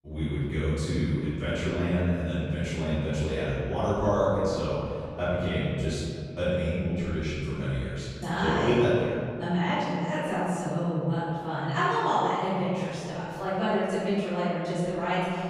we would go to adventureland and then adventureland eventually added a water park and so that became just an annual tradition for many years nice. so I did that there Imagine that sounds so much fun. I love all that adventure stuff, like whether it's Adventureland or just the rides,